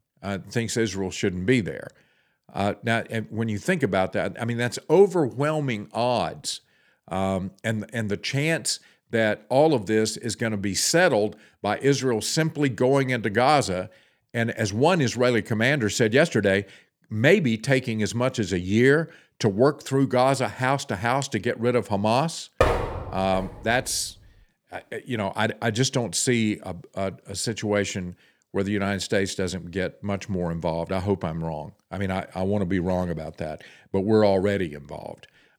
Uh, thinks Israel shouldn't be there. Uh, now and when you think about that, I mean that's overwhelming odds. Um, and, and the chance that all of this is going to be settled, by Israel simply going into Gaza. And as one Israeli commander said yesterday, maybe taking as much as a year to work through Gaza house to house to get rid of Hamas. Um, that's, you know, I, I just don't see a, a, a situation where the United States doesn't get much more involved. I hope I'm wrong. I mean, I, I want to be wrong about that, but we're already involved.